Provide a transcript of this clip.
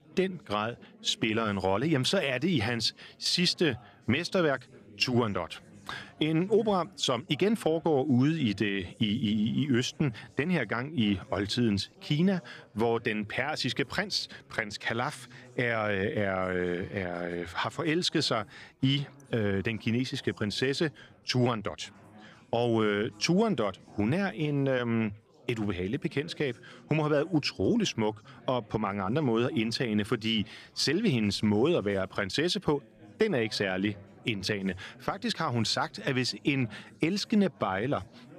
den grad spiller en rolle, jamen så er det i hans sidste mesterværk, Turandot. En opera som igen foregår ude i, det, i, i, i østen, den her gang i oldtidens Kina, hvor den persiske prins, prins Kalaf er, er, er, er, har forelsket sig i øh, den kinesiske prinsesse Turandot. Og øh, Turandot, hun er en øh, et ubehageligt bekendskab. Hun må have været utrolig smuk og på mange andre måder indtagende, fordi selve hendes måde at være prinsesse på, den er ikke særlig Indtagene. Faktisk har hun sagt at hvis en elskende bejler